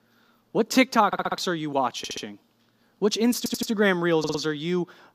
What TikToks are you watching? Which Instagram reels are you